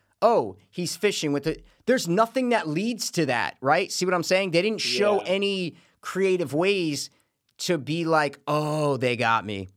Oh, he's fishing with it. The... There's nothing that leads to that, right? See what I'm saying? They didn't show yeah. any creative ways to be like, oh, they got me.